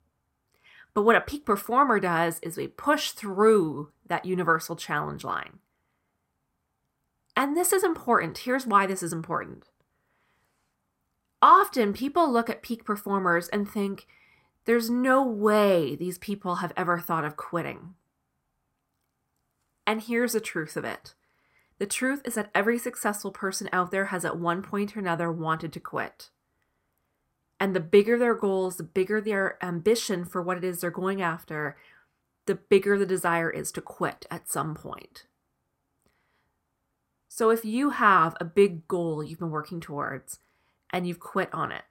But what a peak performer does is they push through that universal challenge line. And this is important. Here's why this is important. Often people look at peak performers and think, there's no way these people have ever thought of quitting. And here's the truth of it. The truth is that every successful person out there has, at one point or another, wanted to quit. And the bigger their goals, the bigger their ambition for what it is they're going after, the bigger the desire is to quit at some point. So if you have a big goal you've been working towards and you've quit on it,